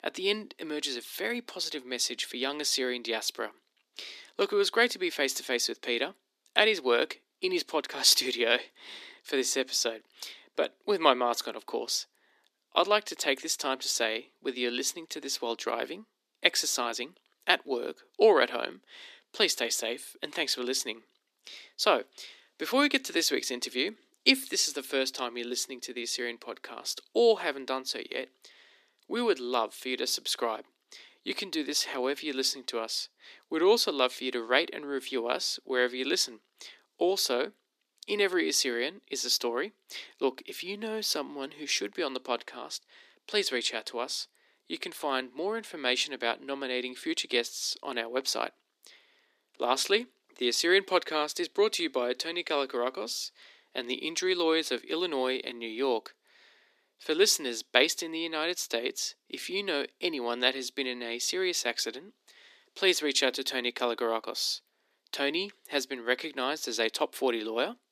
At the end, emerges a very positive message for young Assyrian diaspora. Look, it was great to be face to face with Peter at his work in his podcast studio for this episode, but with my mask on, of course. I'd like to take this time to say whether you're listening to this while driving, exercising, at work or at home. Please stay safe and thanks for listening. So, before we get to this week's interview, if this is the first time you're listening to the Assyrian podcast or haven't done so yet, we would love for you to subscribe. You can do this however you're listening to us. We'd also love for you to rate and review us wherever you listen. Also, in every Assyrian is a story. Look, if you know someone who should be on the podcast, please reach out to us. You can find more information about nominating future guests on our website. Lastly, the Assyrian podcast is brought to you by Tony Kalagarakos and the Injury Lawyers of Illinois and New York. For listeners based in the United States, if you know anyone that has been in a serious accident, please reach out to Tony Kalagarakos. Tony has been recognized as a top 40 lawyer